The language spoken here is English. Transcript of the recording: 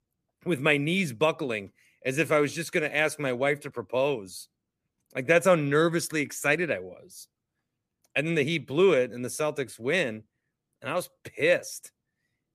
with my knees buckling as if I was just gonna ask my wife to propose. Like that's how nervously excited I was. And then the heat blew it and the Celtics win. And I was pissed.